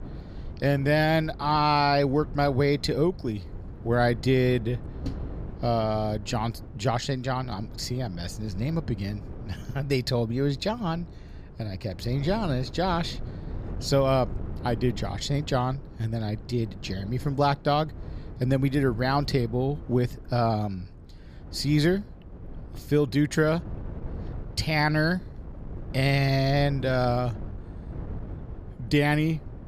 and then i worked my way to oakley where i did uh, john, josh st john i'm see, i'm messing his name up again they told me it was john and i kept saying john it's josh so uh, i did josh st john and then i did jeremy from black dog and then we did a roundtable with um, caesar phil dutra tanner and uh, danny